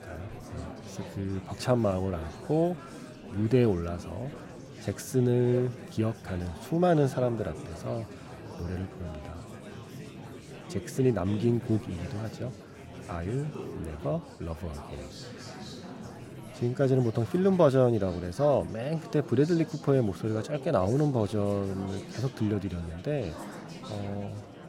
예. 그래서 그벅찬 마음을 안고 무대에 올라서 잭슨을 기억하는 수많은 사람들 앞에서 노래를 부릅니다. 잭슨이 남긴 곡이기도 하죠. I'll never love again. 지금까지는 보통 필름 버전이라고 그래서 맨 그때 브래들리 쿠퍼의 목소리가 짧게 나오는 버전을 계속 들려드렸는데 어,